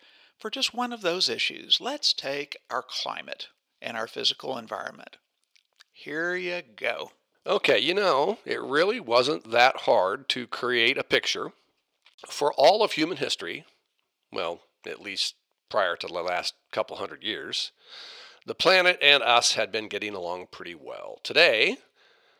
for just one of those issues? Let's take our climate and our physical environment. Here you go. Okay, you know, it really wasn't that hard to create a picture. For all of human history, well, at least prior to the last couple hundred years, the planet and us had been getting along pretty well. Today,